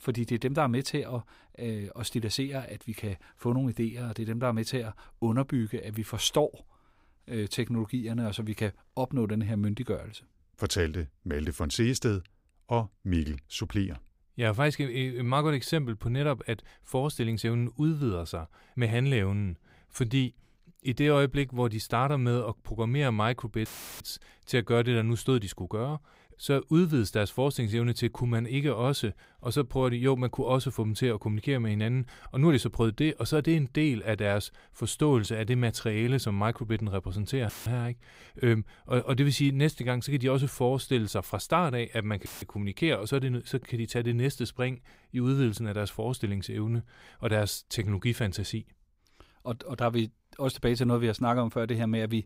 fordi det er dem, der er med til at, at stylerse, at vi kan få nogle idéer, og det er dem, der er med til at underbygge, at vi forstår teknologierne, og så vi kan opnå den her myndiggørelse, fortalte Malte von Seested og Mikkel supplerer. Ja, faktisk et meget godt eksempel på netop, at forestillingsevnen udvider sig med handlevnen, fordi i det øjeblik, hvor de starter med at programmere microbits til at gøre det, der nu stod, de skulle gøre, så udvides deres forestillingsevne til, kunne man ikke også, og så prøver de, jo, man kunne også få dem til at kommunikere med hinanden, og nu har de så prøvet det, og så er det en del af deres forståelse af det materiale, som microbit'en repræsenterer her, ikke? Øhm, og, og det vil sige, at næste gang, så kan de også forestille sig fra start af, at man kan kommunikere, og så, er det, så kan de tage det næste spring i udvidelsen af deres forestillingsevne og deres teknologifantasi. Og, og der har vi også tilbage til noget, vi har snakket om før, det her med, at vi